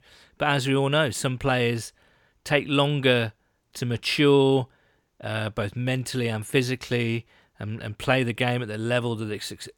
but as we all know, some players. Take longer to mature, uh, both mentally and physically, and, and play the game at the level that it's, ex-